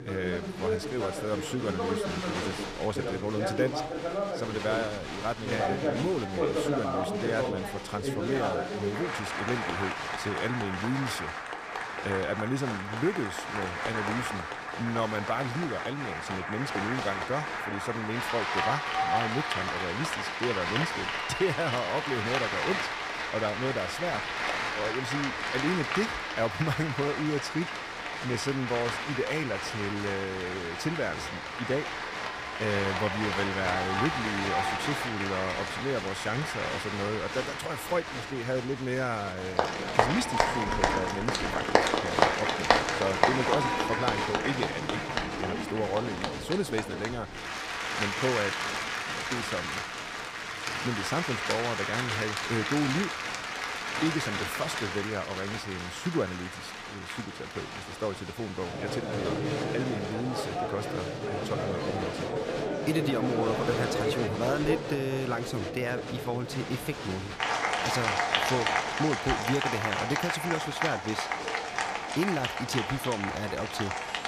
hvor han skriver et sted om psykoanalysen. Hvis jeg oversætter det nogenlunde til dansk, så vil det være i retning af, at målet med psykoanalysen, det er, at man får transformeret neurotisk elendighed til almen lidelse. at man ligesom lykkes med analysen, når man bare lider almen, som et menneske nogle gange gør. Fordi sådan mente Freud, det var meget nøgthåndt og realistisk. Det at være menneske, det er at opleve noget, der gør ondt, og der er noget, der er svært. Og jeg vil sige, at alene det er jo på mange måder ud af trit med sådan vores idealer til øh, tilværelsen i dag, øh, hvor vi jo vil være lykkelige og succesfulde og optimere vores chancer og sådan noget. Og der, der tror jeg, at Freud måske havde et lidt mere øh, pessimistisk syn på, hvad mennesket faktisk kan opnå. Så det er måske også en forklaring på, ikke at det ikke måske har den store rolle i, i sundhedsvæsenet længere, men på, at, at vi måske som hvad skal jeg sige, almindelige samfundsborgere, der gerne vil have et øh, liv, ikke som det første vælger at ringe til en psykoanalytisk psykoterapeut, hvis der står i telefonbogen, jeg tilbyder almen lidelse. Det koster 1.200 kroner i timen. Et af de områder, hvor den her tradition har været lidt øh, langsom, det er i forhold til effektmåling. Altså få mål på, virker det her? Og det kan selvfølgelig også være svært, hvis indlagt i terapiformen er det op til